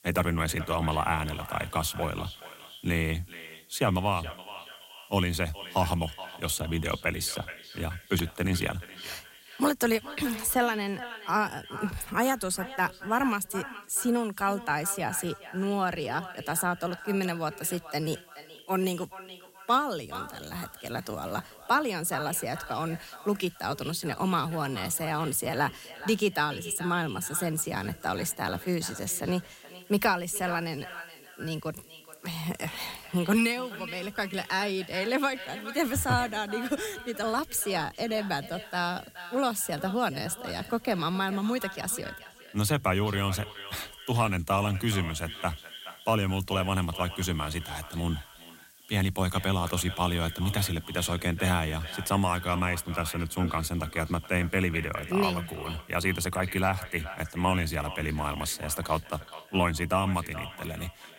ei tarvinnut esiintyä omalla äänellä tai kasvoilla, niin siellä mä vaan olin se hahmo jossain videopelissä ja pysyttelin siellä. Mulle tuli sellainen ajatus, että varmasti sinun kaltaisiasi nuoria, jota saat ollut kymmenen vuotta sitten, niin on niin kuin paljon tällä hetkellä tuolla. Paljon sellaisia, jotka on lukittautunut sinne omaan huoneeseen ja on siellä digitaalisessa maailmassa sen sijaan, että olisi täällä fyysisessä. Niin mikä olisi sellainen niin kuin, niin neuvo meille kaikille äideille vaikka, että miten me saadaan niinku, niitä lapsia enemmän tota, ulos sieltä huoneesta ja kokemaan maailman muitakin asioita. No sepä juuri on se tuhannen taalan kysymys, että paljon mulla tulee vanhemmat vaikka kysymään sitä, että mun pieni poika pelaa tosi paljon, että mitä sille pitäisi oikein tehdä ja sitten samaan aikaan mä istun tässä nyt sun kanssa sen takia, että mä tein pelivideoita niin. alkuun. Ja siitä se kaikki lähti, että mä olin siellä pelimaailmassa ja sitä kautta... Loin siitä ammatin itselleni.